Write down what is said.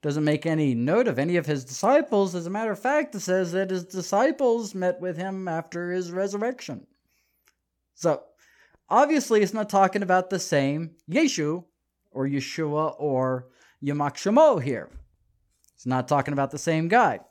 Doesn't make any note of any of his disciples. as a matter of fact, it says that his disciples met with him after his resurrection. So obviously it's not talking about the same Yeshu or Yeshua or Yamakshamo here. It's not talking about the same guy.